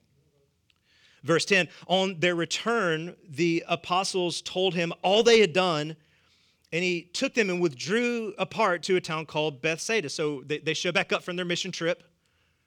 Verse 10: On their return, the apostles told him all they had done, and he took them and withdrew apart to a town called Bethsaida. So they, they show back up from their mission trip.